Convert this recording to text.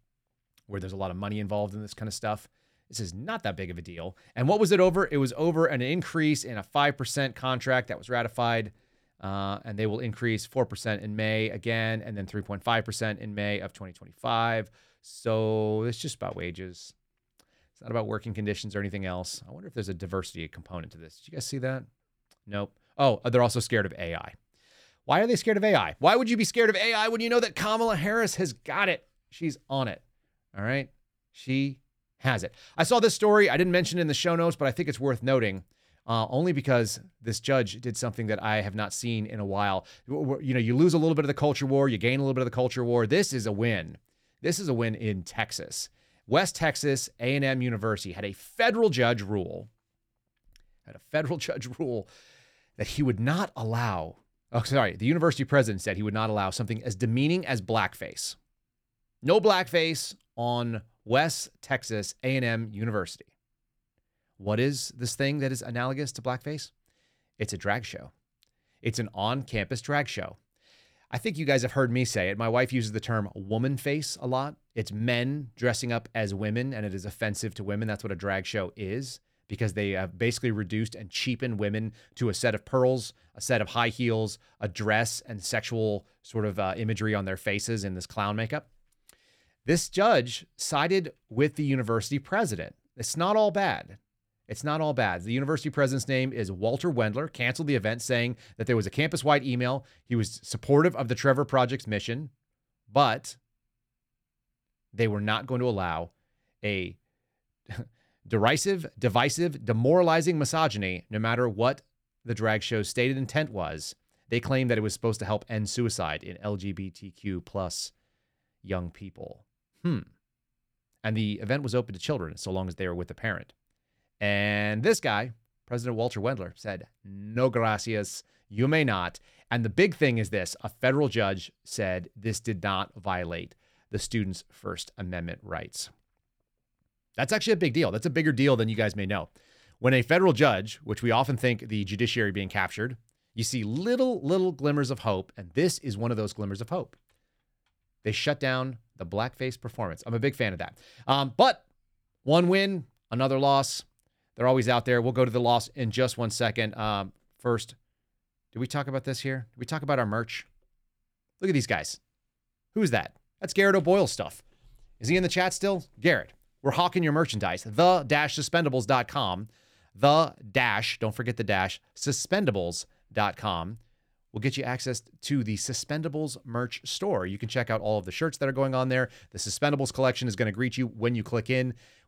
where there's a lot of money involved in this kind of stuff this is not that big of a deal and what was it over it was over an increase in a 5% contract that was ratified uh, and they will increase 4% in may again and then 3.5% in may of 2025 so it's just about wages it's not about working conditions or anything else i wonder if there's a diversity component to this did you guys see that nope oh they're also scared of ai why are they scared of ai why would you be scared of ai when you know that kamala harris has got it she's on it all right she has it? I saw this story. I didn't mention it in the show notes, but I think it's worth noting, uh, only because this judge did something that I have not seen in a while. You know, you lose a little bit of the culture war, you gain a little bit of the culture war. This is a win. This is a win in Texas. West Texas A&M University had a federal judge rule. Had a federal judge rule that he would not allow. Oh, sorry. The university president said he would not allow something as demeaning as blackface. No blackface on west texas a&m university what is this thing that is analogous to blackface it's a drag show it's an on-campus drag show i think you guys have heard me say it my wife uses the term woman face a lot it's men dressing up as women and it is offensive to women that's what a drag show is because they have basically reduced and cheapened women to a set of pearls a set of high heels a dress and sexual sort of uh, imagery on their faces in this clown makeup this judge sided with the university president. it's not all bad. it's not all bad. the university president's name is walter wendler. canceled the event saying that there was a campus-wide email. he was supportive of the trevor project's mission, but they were not going to allow a derisive, divisive, demoralizing misogyny, no matter what the drag show's stated intent was. they claimed that it was supposed to help end suicide in lgbtq plus young people. Hmm. And the event was open to children so long as they were with the parent. And this guy, President Walter Wendler, said, No, gracias. You may not. And the big thing is this a federal judge said this did not violate the students' First Amendment rights. That's actually a big deal. That's a bigger deal than you guys may know. When a federal judge, which we often think the judiciary being captured, you see little, little glimmers of hope. And this is one of those glimmers of hope. They shut down. A blackface performance. I'm a big fan of that. Um, but one win, another loss. They're always out there. We'll go to the loss in just one second. Um, first, did we talk about this here? Did we talk about our merch? Look at these guys. Who is that? That's Garrett O'Boyle stuff. Is he in the chat still? Garrett, we're hawking your merchandise. The-suspendables.com. The dash suspendables.com. The dash, don't forget the dash, suspendables.com. We'll get you access to the Suspendables merch store. You can check out all of the shirts that are going on there. The Suspendables collection is going to greet you when you click in.